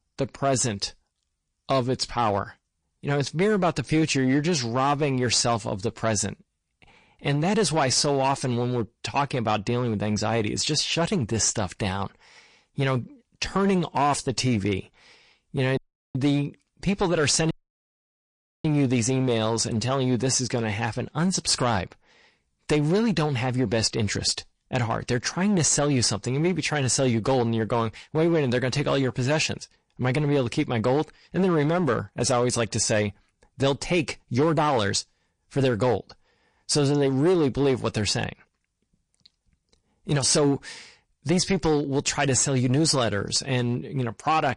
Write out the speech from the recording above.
the present of its power you know, it's fear about the future. You're just robbing yourself of the present, and that is why so often when we're talking about dealing with anxiety, it's just shutting this stuff down. You know, turning off the TV. You know, the people that are sending you these emails and telling you this is going to happen, unsubscribe. They really don't have your best interest at heart. They're trying to sell you something, and maybe trying to sell you gold. And you're going, wait a minute, they're going to take all your possessions. Am I going to be able to keep my gold? And then remember, as I always like to say. They'll take your dollars for their gold, so that they really believe what they're saying. You know, so these people will try to sell you newsletters and you know